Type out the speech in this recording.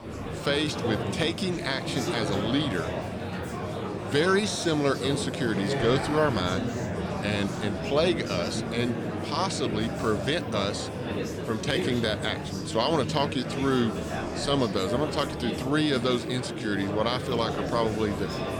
faced with taking action as a leader, very similar insecurities go through our mind and and plague us and possibly prevent us from taking that action. So I want to talk you through some of those, I'm going to talk you through three of those insecurities, what I feel like are probably the,